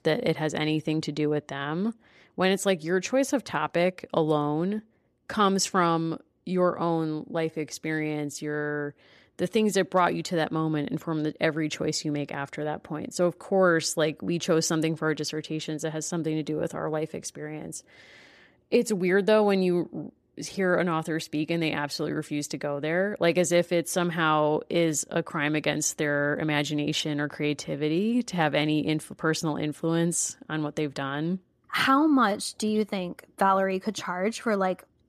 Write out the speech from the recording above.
that it has anything to do with them, when it's like your choice of topic alone comes from your own life experience, your. The things that brought you to that moment inform the, every choice you make after that point. So, of course, like we chose something for our dissertations that has something to do with our life experience. It's weird though when you hear an author speak and they absolutely refuse to go there, like as if it somehow is a crime against their imagination or creativity to have any inf- personal influence on what they've done. How much do you think Valerie could charge for like